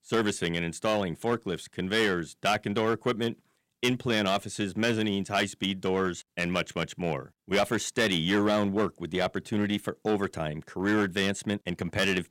servicing and installing forklifts conveyors dock-and-door equipment in-plant offices mezzanines high-speed doors and much much more we offer steady year-round work with the opportunity for overtime career advancement and competitive